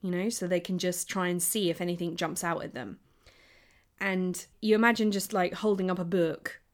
you know so they can just try and see if anything jumps out at them and you imagine just like holding up a book